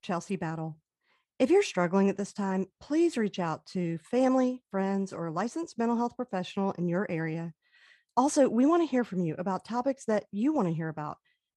Chelsea Battle. If you're struggling at this time, please reach out to family, friends, or licensed mental health professional in your area. Also, we want to hear from you about topics that you want to hear about.